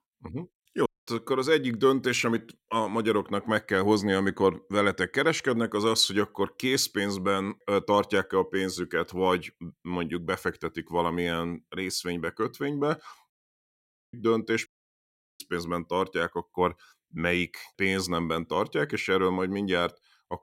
Uh-huh. Jó, akkor az egyik döntés, amit a magyaroknak meg kell hozni, amikor veletek kereskednek, az az, hogy akkor készpénzben tartják -e a pénzüket, vagy mondjuk befektetik valamilyen részvénybe, kötvénybe. másik döntés készpénzben tartják, akkor melyik pénznemben tartják, és erről majd mindjárt